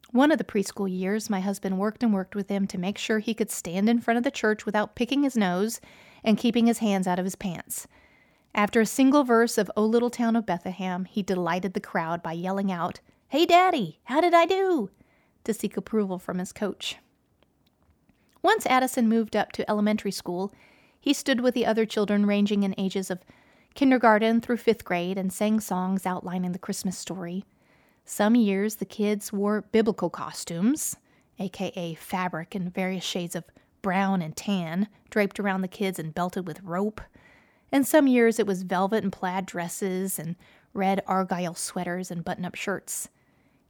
One of the preschool years, my husband worked and worked with him to make sure he could stand in front of the church without picking his nose and keeping his hands out of his pants. After a single verse of O oh, Little Town of Bethlehem, he delighted the crowd by yelling out, Hey Daddy, how did I do? to seek approval from his coach. Once Addison moved up to elementary school, he stood with the other children ranging in ages of kindergarten through fifth grade and sang songs outlining the Christmas story. Some years the kids wore biblical costumes, aka fabric in various shades of brown and tan, draped around the kids and belted with rope. And some years it was velvet and plaid dresses and red Argyle sweaters and button up shirts.